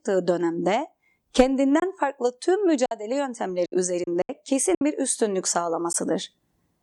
dönemde kendinden farklı tüm mücadele yöntemleri üzerinde kesin bir üstünlük sağlamasıdır.